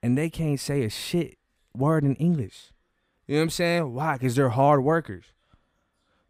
and they can't say a shit word in English. You know what I'm saying? Why? Because they're hard workers.